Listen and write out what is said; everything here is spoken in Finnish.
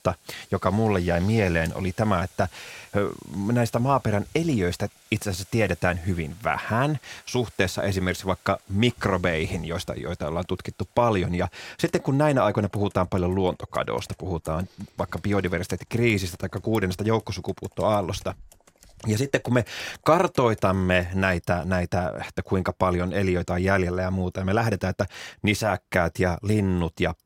joka mulle jäi mieleen, oli tämä, että näistä maaperän eliöistä itse asiassa tiedetään hyvin vähän suhteessa esimerkiksi vaikka mikrobeihin, joista, joita ollaan tutkittu paljon. Ja sitten kun näinä aikoina puhutaan paljon luontokadosta, puhutaan vaikka biodiversiteettikriisistä tai kuudennesta joukkosukupuuttoaallosta, ja sitten kun me kartoitamme näitä, näitä että kuinka paljon eliöitä on jäljellä ja muuta, ja me lähdetään, että nisäkkäät ja linnut ja